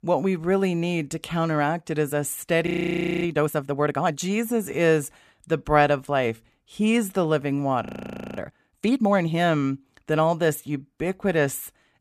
what we really need to counteract it is a steady dose of the word of God. Jesus is the bread of life. He's the living water. Feed more in him than all this ubiquitous